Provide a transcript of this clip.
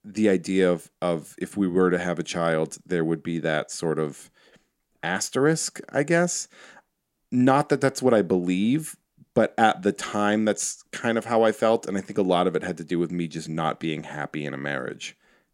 the idea of, of if we were to have a child there would be that sort of asterisk i guess not that that's what i believe but at the time that's kind of how i felt and i think a lot of it had to do with me just not being happy in a marriage